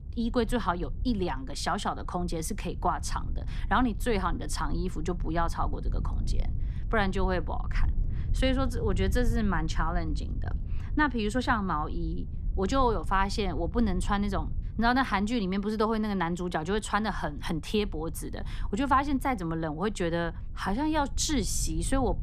衣柜最好有一两个小小的空间是可以挂长的，然后你最好你的长衣服就不要超过这个空间，不然就会不好看。所以说，我觉得这是蛮 challenging 的。那比如说像毛衣，我就有发现我不能穿那种。然后那韩剧里面不是都会那个男主角就会穿的很很贴脖子的，我就发现再怎么冷，我会觉得好像要窒息，所以我